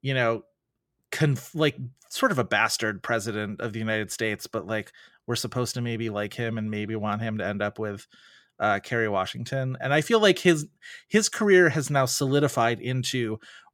you know conf- like sort of a bastard president of the united states but like we're supposed to maybe like him and maybe want him to end up with Carrie uh, Washington. And I feel like his his career has now solidified into